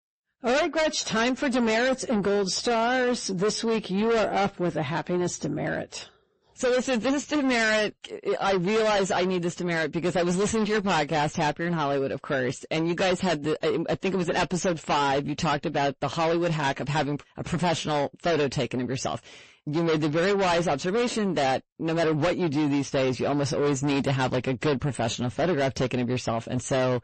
All right, Gretch, time for demerits and gold stars. This week, you are up with a happiness demerit. So, listen, this demerit, I realize I need this demerit because I was listening to your podcast, Happier in Hollywood, of course. And you guys had the, I think it was in episode five, you talked about the Hollywood hack of having a professional photo taken of yourself. You made the very wise observation that no matter what you do these days, you almost always need to have like a good professional photograph taken of yourself. And so,